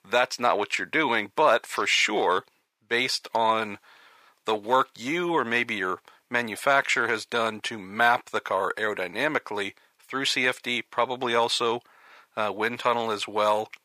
that's not what you're doing but for sure based on the work you or maybe your manufacturer has done to map the car aerodynamically through cfd probably also uh, wind tunnel as well,